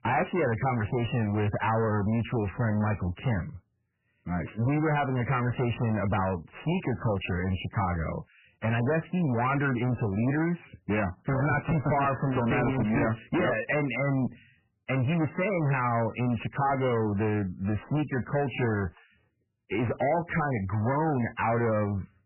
I actually had a conversation with our mutual friend, Michael Kim. Nice. We were having a conversation about sneaker culture in Chicago. And I guess he wandered into leaders. Yeah. Because it's not too far from the so stadium. Madison yeah. yeah. Yep. And and and he was saying how in Chicago the the sneaker culture is all kind of grown out of